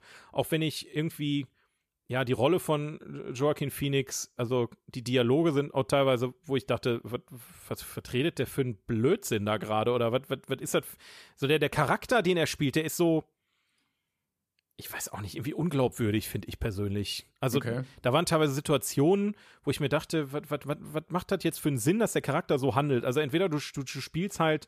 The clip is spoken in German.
Auch wenn ich irgendwie, ja, die Rolle von Joaquin Phoenix, also, die Dialoge sind auch teilweise, wo ich dachte, was, vertretet der für einen Blödsinn da gerade, oder was, was, was ist das? So der, der Charakter, den er spielt, der ist so, ich weiß auch nicht, irgendwie unglaubwürdig finde ich persönlich. Also, okay. da waren teilweise Situationen, wo ich mir dachte, was macht das jetzt für einen Sinn, dass der Charakter so handelt? Also, entweder du, du, du spielst halt